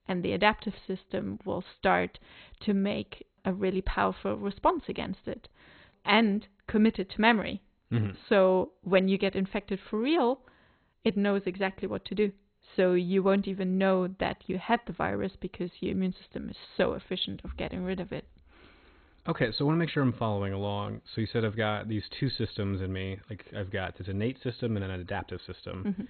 And the adaptive system will start to make a really powerful response against it and commit it to memory. Mm-hmm. So when you get infected for real, it knows exactly what to do so you won't even know that you had the virus because your immune system is so efficient of getting rid of it okay so i want to make sure i'm following along so you said i've got these two systems in me like i've got this innate system and an adaptive system